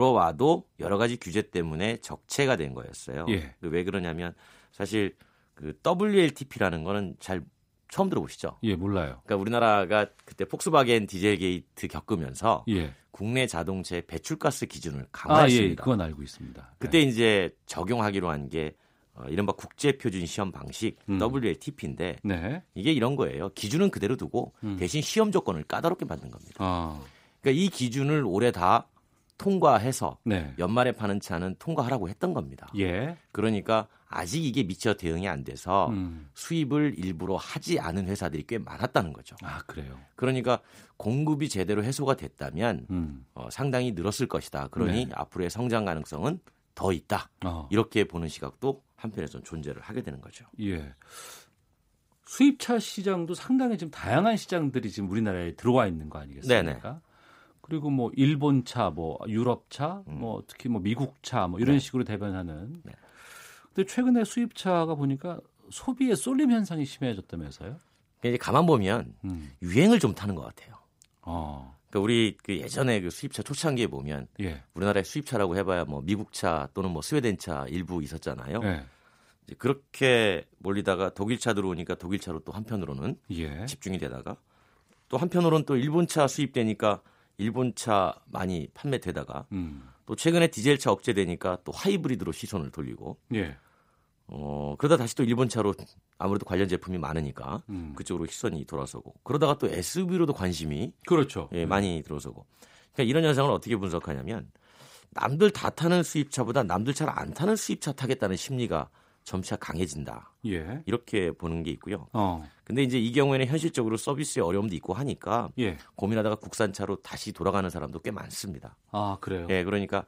여러 가지 규제 때문에 적체가 된 거였어요. 예. 왜 그러냐면 사실 그 WLP라는 t 거는 잘 처음 들어보시죠? 예, 몰라요. 그러니까 우리나라가 그때 폭스바겐 디젤게이트 겪으면서 예. 국내 자동차 배출가스 기준을 강화했습니다. 아, 예, 그건 알고 있습니다. 그때 네. 이제 적용하기로 한게 어, 이른바 국제 표준 시험 방식 음. WLTP인데 네. 이게 이런 거예요. 기준은 그대로 두고 음. 대신 시험 조건을 까다롭게 만든 겁니다. 아. 그러니까 이 기준을 올해 다 통과해서 네. 연말에 파는 차는 통과하라고 했던 겁니다. 예. 그러니까 아직 이게 미처 대응이 안 돼서 음. 수입을 일부러 하지 않은 회사들이 꽤 많았다는 거죠. 아 그래요. 그러니까 공급이 제대로 해소가 됐다면 음. 어, 상당히 늘었을 것이다. 그러니 네. 앞으로의 성장 가능성은. 더 있다 어. 이렇게 보는 시각도 한편에선 존재를 하게 되는 거죠 예, 수입차 시장도 상당히 지금 다양한 시장들이 지금 우리나라에 들어와 있는 거 아니겠습니까 네네. 그리고 뭐 일본차 뭐 유럽차 음. 뭐 특히 뭐 미국차 뭐 이런 네. 식으로 대변하는 그런데 네. 네. 최근에 수입차가 보니까 소비의 쏠림 현상이 심해졌다면서요 이제 가만 보면 음. 유행을 좀 타는 것 같아요. 어. 그러니까 우리 그 우리 예전에 그 수입차 초창기에 보면 예. 우리나라의 수입차라고 해봐야 뭐 미국차 또는 뭐 스웨덴차 일부 있었잖아요. 예. 이제 그렇게 몰리다가 독일차 들어오니까 독일차로 또 한편으로는 예. 집중이 되다가 또 한편으로는 또 일본차 수입되니까 일본차 많이 판매되다가 음. 또 최근에 디젤차 억제되니까 또 하이브리드로 시선을 돌리고. 예. 어 그러다 다시 또 일본차로 아무래도 관련 제품이 많으니까 음. 그쪽으로 희선이 돌아서고 그러다가 또 SUV로도 관심이 그렇죠. 예 많이 네. 들어서고 그러니까 이런 현상을 어떻게 분석하냐면 남들 다 타는 수입차보다 남들 잘안 타는 수입차 타겠다는 심리가. 점차 강해진다. 예. 이렇게 보는 게 있고요. 어. 근데 이제 이 경우에는 현실적으로 서비스의 어려움도 있고 하니까 예. 고민하다가 국산차로 다시 돌아가는 사람도 꽤 많습니다. 아 그래요. 예 네, 그러니까